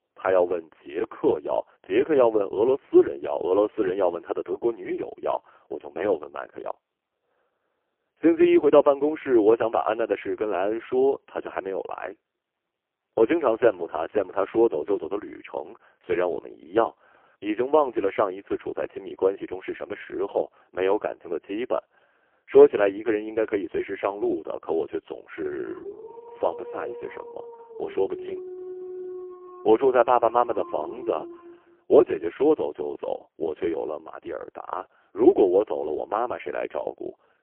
他要问杰克要，杰克要问俄罗斯人要，俄罗斯人要问他的德国女友要，我就没有问麦克要。星期一回到办公室，我想把安娜的事跟莱恩说，他却还没有来。我经常羡慕他，羡慕他说走就走的旅程。虽然我们一样，已经忘记了上一次处在亲密关系中是什么时候，没有感情的羁绊。说起来，一个人应该可以随时上路的，可我却总是放不下一些什么，我说不清。我住在爸爸妈妈的房子，我姐姐说走就走，我却有了马蒂尔达。如果我走了，我妈妈谁来照顾？